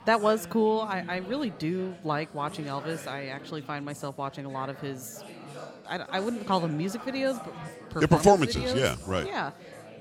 That was cool. I, I really do like watching Elvis. I actually find myself watching a lot of his, I, I wouldn't call them music videos, but performance Their performances. Videos. Yeah, right. Yeah.